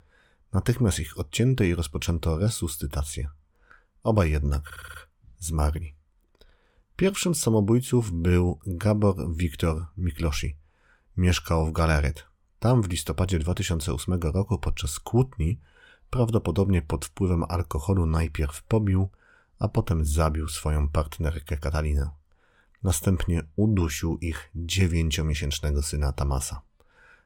Natychmiast ich odcięto i rozpoczęto resuscytację. Obaj jednak zmarli. Pierwszym z samobójców był Gabor Wiktor Miklosi. Mieszkał w Galeryt. Tam w listopadzie 2008 roku podczas kłótni prawdopodobnie pod wpływem alkoholu najpierw pobił, a potem zabił swoją partnerkę Katalinę. Następnie udusił ich dziewięciomiesięcznego syna Tamasa.